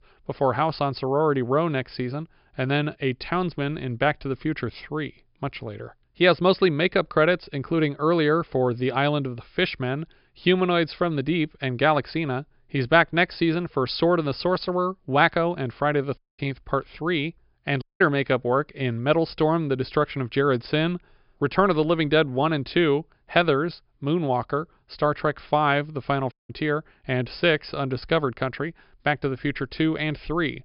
before house on sorority row next season and then a townsman in back to the future 3 much later he has mostly makeup credits, including earlier for The Island of the Fishmen, Humanoids from the Deep, and Galaxina. He's back next season for Sword and the Sorcerer, Wacko, and Friday the 13th Part 3, and later makeup work in Metal Storm, The Destruction of Jared Sin, Return of the Living Dead 1 and 2, Heathers, Moonwalker, Star Trek 5, The Final Frontier, and 6, Undiscovered Country, Back to the Future 2 and 3.